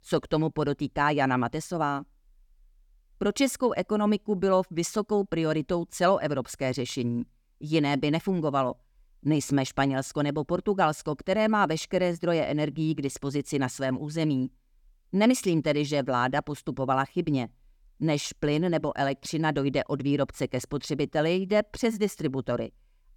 Co k tomu podotýká Jana Matesová? Pro českou ekonomiku bylo vysokou prioritou celoevropské řešení. Jiné by nefungovalo. Nejsme Španělsko nebo Portugalsko, které má veškeré zdroje energií k dispozici na svém území. Nemyslím tedy, že vláda postupovala chybně. Než plyn nebo elektřina dojde od výrobce ke spotřebiteli, jde přes distributory.